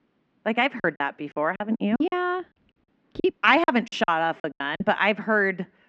Like I've heard that before, haven't you? Yeah. Keep. I haven't shot off a gun, but I've heard